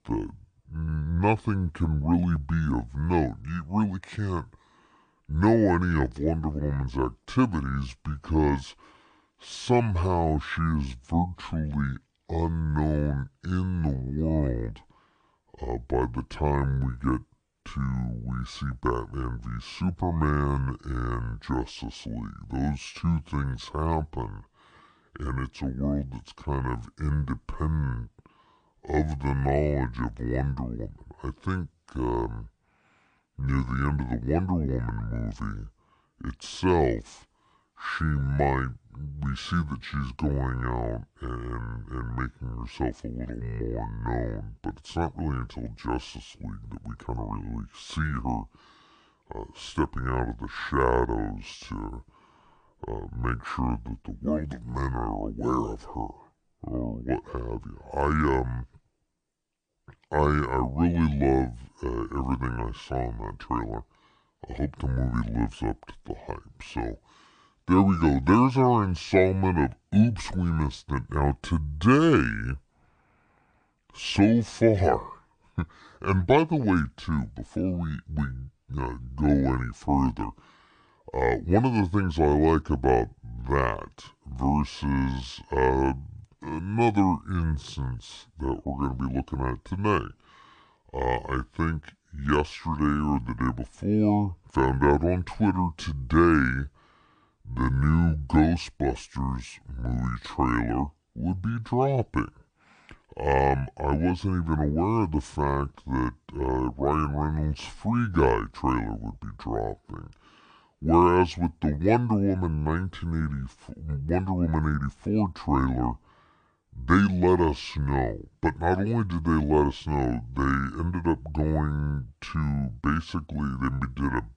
the nothing can really be of note you really can't know any of wonder woman's activities because Somehow, she is virtually unknown in the world. Uh, by the time we get to, we see Batman v Superman and Justice League. Those two things happen, and it's a world that's kind of independent of the knowledge of Wonder Woman. I think um, near the end of the Wonder Woman movie itself, she might we see that she's going out and and making herself a little more known. But it's not really until Justice League that we kind of really see her uh, stepping out of the shadows to. Uh, make sure that the world of men are aware of her, or what have you. I um, I I really love uh, everything I saw in that trailer. I hope the movie lives up to the hype. So, there we go. There's our installment of Oops, we missed it. Now today, so far, and by the way, too, before we we uh, go any further, uh, one of the things I like about that versus uh, another instance that we're going to be looking at today, uh, I think yesterday or the day before, found out on Twitter today. The new Ghostbusters movie trailer would be dropping. Um, I wasn't even aware of the fact that uh, Ryan Reynolds' Free Guy trailer would be dropping. Whereas with the Wonder Woman 1980 Wonder Woman 84 trailer, they let us know. But not only did they let us know, they ended up going to basically they did a